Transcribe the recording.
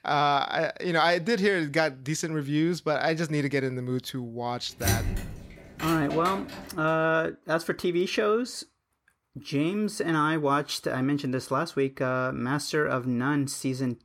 you know i did hear it got decent reviews but i just need to get in the mood to watch that all right well uh, as for tv shows james and i watched i mentioned this last week uh, master of none season